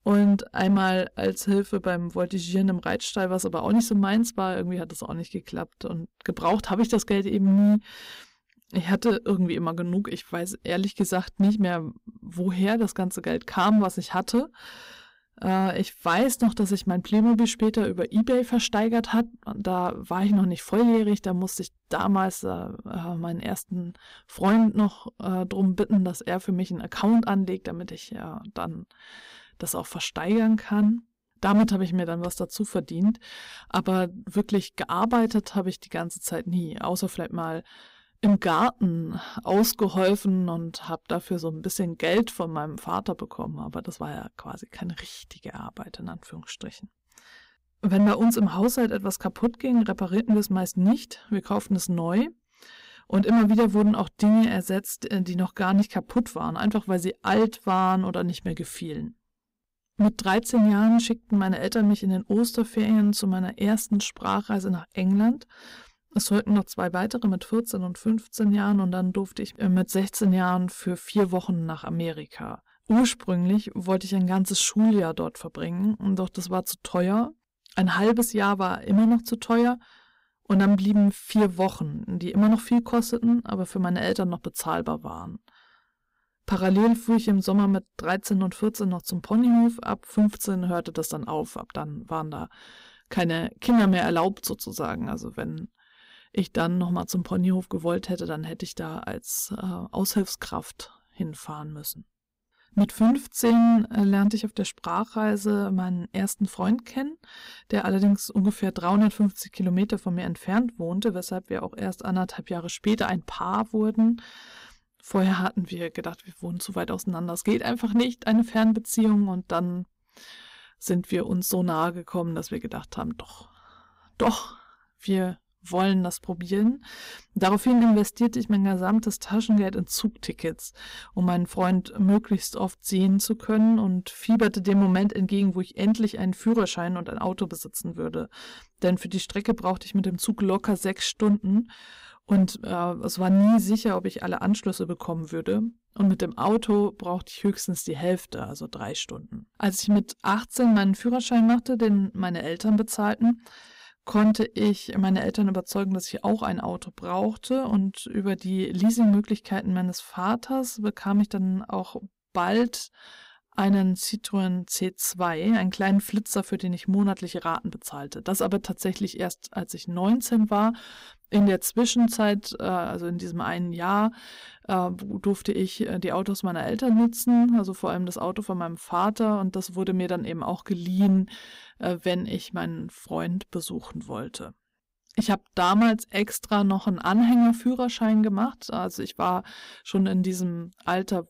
Und einmal als Hilfe beim Voltigieren im Reitstall, was aber auch nicht so meins war. Irgendwie hat es auch nicht geklappt. Und gebraucht habe ich das Geld eben nie. Ich hatte irgendwie immer genug. Ich weiß ehrlich gesagt nicht mehr, woher das ganze Geld kam, was ich hatte. Äh, ich weiß noch, dass ich mein Playmobil später über Ebay versteigert hat. Da war ich noch nicht volljährig. Da musste ich damals äh, meinen ersten Freund noch äh, drum bitten, dass er für mich einen Account anlegt, damit ich ja äh, dann das auch versteigern kann. Damit habe ich mir dann was dazu verdient. Aber wirklich gearbeitet habe ich die ganze Zeit nie. Außer vielleicht mal im Garten ausgeholfen und habe dafür so ein bisschen Geld von meinem Vater bekommen. Aber das war ja quasi keine richtige Arbeit in Anführungsstrichen. Wenn bei uns im Haushalt etwas kaputt ging, reparierten wir es meist nicht. Wir kauften es neu. Und immer wieder wurden auch Dinge ersetzt, die noch gar nicht kaputt waren. Einfach weil sie alt waren oder nicht mehr gefielen. Mit 13 Jahren schickten meine Eltern mich in den Osterferien zu meiner ersten Sprachreise nach England. Es folgten noch zwei weitere mit 14 und 15 Jahren und dann durfte ich mit 16 Jahren für vier Wochen nach Amerika. Ursprünglich wollte ich ein ganzes Schuljahr dort verbringen, doch das war zu teuer. Ein halbes Jahr war immer noch zu teuer und dann blieben vier Wochen, die immer noch viel kosteten, aber für meine Eltern noch bezahlbar waren. Parallel fuhr ich im Sommer mit 13 und 14 noch zum Ponyhof, ab 15 hörte das dann auf, ab dann waren da keine Kinder mehr erlaubt sozusagen, also wenn ich dann nochmal zum Ponyhof gewollt hätte, dann hätte ich da als äh, Aushilfskraft hinfahren müssen. Mit 15 lernte ich auf der Sprachreise meinen ersten Freund kennen, der allerdings ungefähr 350 Kilometer von mir entfernt wohnte, weshalb wir auch erst anderthalb Jahre später ein Paar wurden. Vorher hatten wir gedacht, wir wohnen zu weit auseinander. Es geht einfach nicht, eine Fernbeziehung. Und dann sind wir uns so nahe gekommen, dass wir gedacht haben, doch, doch, wir wollen das probieren. Daraufhin investierte ich mein gesamtes Taschengeld in Zugtickets, um meinen Freund möglichst oft sehen zu können und fieberte dem Moment entgegen, wo ich endlich einen Führerschein und ein Auto besitzen würde. Denn für die Strecke brauchte ich mit dem Zug locker sechs Stunden. Und äh, es war nie sicher, ob ich alle Anschlüsse bekommen würde. Und mit dem Auto brauchte ich höchstens die Hälfte, also drei Stunden. Als ich mit 18 meinen Führerschein machte, den meine Eltern bezahlten, konnte ich meine Eltern überzeugen, dass ich auch ein Auto brauchte. Und über die Leasingmöglichkeiten meines Vaters bekam ich dann auch bald einen Citroen C2, einen kleinen Flitzer, für den ich monatliche Raten bezahlte. Das aber tatsächlich erst, als ich 19 war. In der Zwischenzeit, also in diesem einen Jahr, durfte ich die Autos meiner Eltern nutzen, also vor allem das Auto von meinem Vater. Und das wurde mir dann eben auch geliehen, wenn ich meinen Freund besuchen wollte. Ich habe damals extra noch einen Anhänger-Führerschein gemacht. Also ich war schon in diesem Alter,